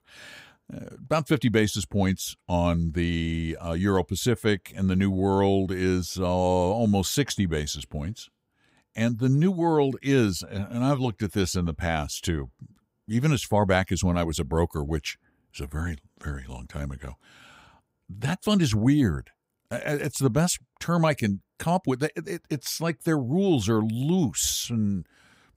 Uh, about 50 basis points on the uh, Euro Pacific and the New World is uh, almost 60 basis points. And the New World is, and I've looked at this in the past too, even as far back as when I was a broker, which a very, very long time ago. That fund is weird. It's the best term I can come up with. It's like their rules are loose and